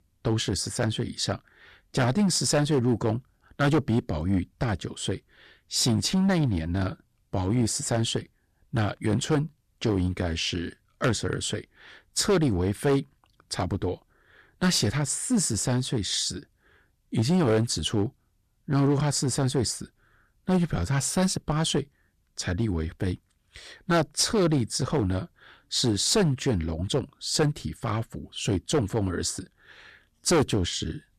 都是十三岁以上，假定十三岁入宫。”那就比宝玉大九岁。省亲那一年呢，宝玉十三岁，那元春就应该是二十二岁，册立为妃，差不多。那写他四十三岁时已经有人指出，然后如果他四十三岁死，那就表示他三十八岁才立为妃。那册立之后呢，是圣眷隆重，身体发福，所以中风而死。这就是